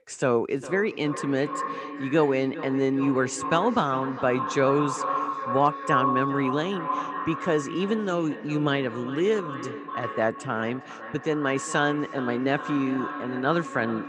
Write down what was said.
So it's very intimate. You go in and then you are spellbound by Joe's Walk Down Memory Lane because even though you might have lived at that time, but then my son and my nephew and another friend